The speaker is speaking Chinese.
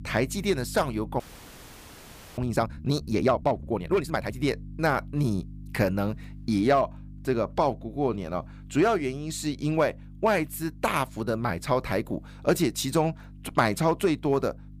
台积电的上游供应商，你也要报股过年。如果你是买台积电，那你可能也要这个报股过年了、哦。主要原因是因为外资大幅的买超台股，而且其中买超最多的